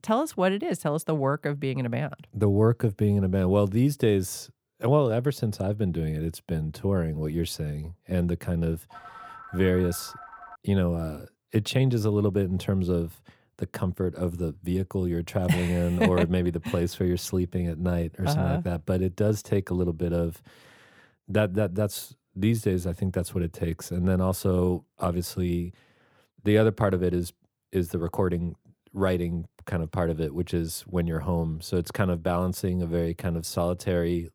tell us what it is. Tell us the work of being in a band, the work of being in a band. Well, these days, well, ever since I've been doing it, it's been touring what you're saying and the kind of various, you know, uh, it changes a little bit in terms of, the comfort of the vehicle you're traveling in or maybe the place where you're sleeping at night or something uh-huh. like that but it does take a little bit of that that that's these days I think that's what it takes and then also obviously the other part of it is is the recording writing kind of part of it which is when you're home so it's kind of balancing a very kind of solitary